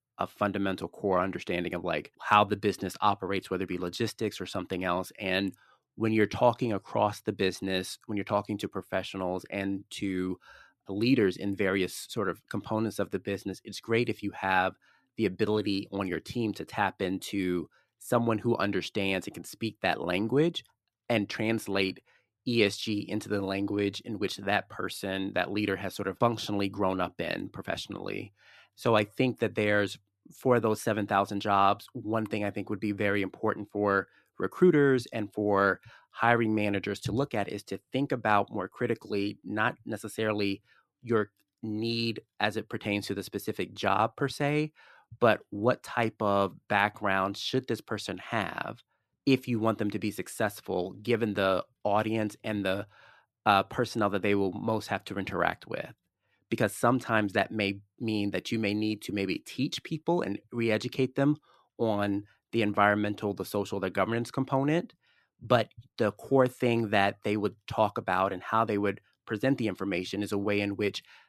a fundamental core understanding of like how the business operates, whether it be logistics or something else. And when you're talking across the business, when you're talking to professionals and to the leaders in various sort of components of the business, it's great if you have the ability on your team to tap into someone who understands and can speak that language and translate ESG into the language in which that person, that leader has sort of functionally grown up in professionally. So I think that there's, for those 7,000 jobs, one thing I think would be very important for. Recruiters and for hiring managers to look at is to think about more critically, not necessarily your need as it pertains to the specific job per se, but what type of background should this person have if you want them to be successful, given the audience and the uh, personnel that they will most have to interact with. Because sometimes that may mean that you may need to maybe teach people and re educate them on the environmental the social the governance component but the core thing that they would talk about and how they would present the information is a way in which